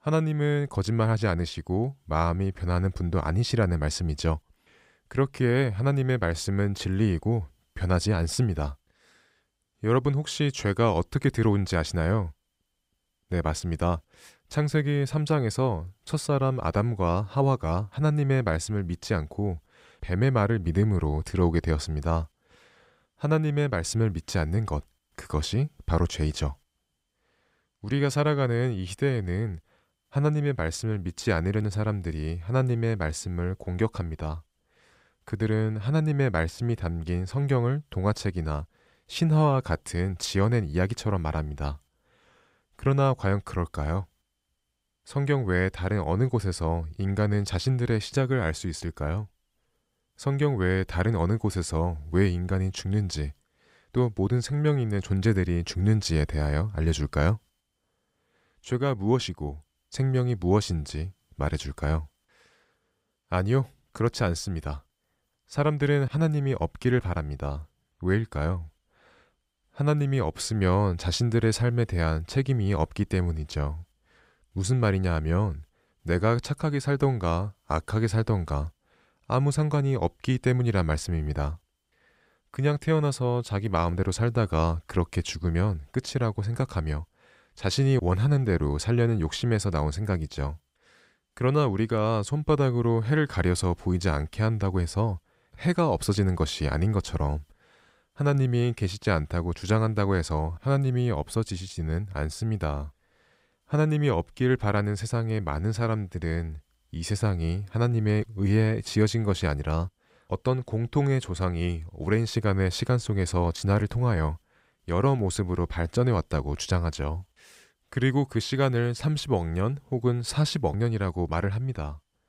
하나님은 거짓말하지 않으시고 마음이 변하는 분도 아니시라는 말씀이죠. 그렇기에 하나님의 말씀은 진리이고 변하지 않습니다. 여러분 혹시 죄가 어떻게 들어온지 아시나요? 네, 맞습니다. 창세기 3장에서 첫사람 아담과 하와가 하나님의 말씀을 믿지 않고 뱀의 말을 믿음으로 들어오게 되었습니다. 하나님의 말씀을 믿지 않는 것, 그것이 바로 죄이죠. 우리가 살아가는 이 시대에는 하나님의 말씀을 믿지 않으려는 사람들이 하나님의 말씀을 공격합니다. 그들은 하나님의 말씀이 담긴 성경을 동화책이나 신화와 같은 지어낸 이야기처럼 말합니다. 그러나 과연 그럴까요? 성경 외에 다른 어느 곳에서 인간은 자신들의 시작을 알수 있을까요? 성경 외에 다른 어느 곳에서 왜 인간이 죽는지? 또, 모든 생명이 있는 존재들이 죽는지에 대하여 알려줄까요? 죄가 무엇이고 생명이 무엇인지 말해줄까요? 아니요, 그렇지 않습니다. 사람들은 하나님이 없기를 바랍니다. 왜일까요? 하나님이 없으면 자신들의 삶에 대한 책임이 없기 때문이죠. 무슨 말이냐 하면, 내가 착하게 살던가, 악하게 살던가, 아무 상관이 없기 때문이란 말씀입니다. 그냥 태어나서 자기 마음대로 살다가 그렇게 죽으면 끝이라고 생각하며 자신이 원하는 대로 살려는 욕심에서 나온 생각이죠. 그러나 우리가 손바닥으로 해를 가려서 보이지 않게 한다고 해서 해가 없어지는 것이 아닌 것처럼 하나님이 계시지 않다고 주장한다고 해서 하나님이 없어지시지는 않습니다. 하나님이 없기를 바라는 세상의 많은 사람들은 이 세상이 하나님의 의해 지어진 것이 아니라 어떤 공통의 조상이 오랜 시간의 시간 속에서 진화를 통하여 여러 모습으로 발전해왔다고 주장하죠. 그리고 그 시간을 30억 년 혹은 40억 년이라고 말을 합니다.